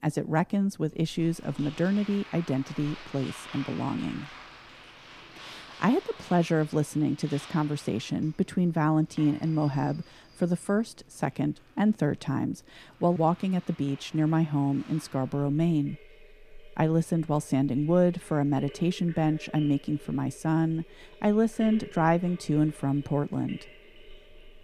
as it reckons with issues of modernity identity place and belonging. i had the pleasure of listening to this conversation between valentine and moheb for the first second and third times while walking at the beach near my home in scarborough maine. I listened while sanding wood for a meditation bench I'm making for my son. I listened driving to and from Portland.